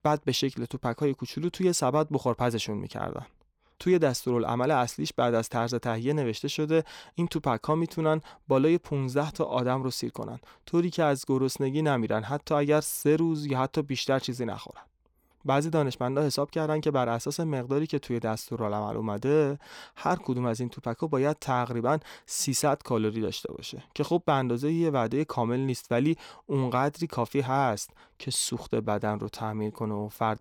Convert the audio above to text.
بعد به شکل توپک های کوچولو توی سبد بخورپزشون میکردن توی دستورالعمل اصلیش بعد از طرز تهیه نوشته شده این توپک ها میتونن بالای 15 تا آدم رو سیر کنن طوری که از گرسنگی نمیرن حتی اگر سه روز یا حتی بیشتر چیزی نخورن بعضی ها حساب کردن که بر اساس مقداری که توی دستورالعمل اومده هر کدوم از این توپک ها باید تقریبا 300 کالری داشته باشه که خب به اندازه یه وعده کامل نیست ولی اونقدری کافی هست که سوخت بدن رو تعمیر کنه و